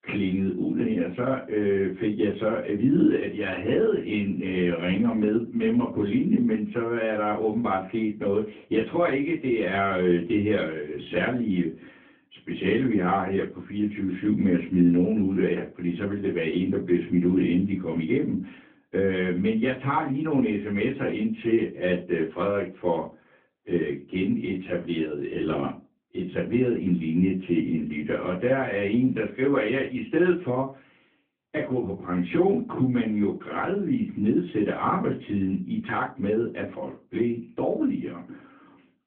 klingede ud her, så øh, fik jeg så at vide, at jeg havde en øh, ringer med, med mig på linje, men så er der åbenbart sket noget. Jeg tror ikke, det er øh, det her øh, særlige speciale, vi har her på 24-7, med at smide nogen ud af, fordi så vil det være en, der blev smidt ud, inden de kom igennem. Øh, men jeg tager lige nogle sms'er ind til, at øh, Frederik får øh, genetableret eller etableret en linje til en lytter. Og der er en der skriver her i stedet for at gå på pension, kunne man jo gradvist nedsætte arbejdstiden i takt med at folk blev dårligere.